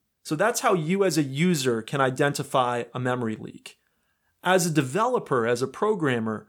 So, that's how you as a user can identify a memory leak. As a developer, as a programmer,